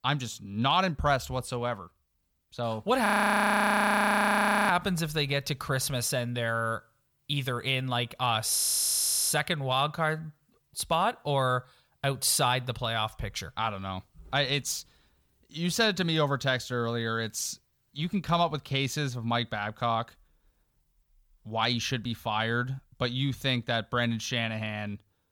I'm just not impressed whatsoever. So, what happens if they get to Christmas and they're either in like a second wild card spot or outside the playoff picture? I don't know. I, it's you said it to me over text earlier. It's you can come up with cases of Mike Babcock why he should be fired. But you think that Brandon Shanahan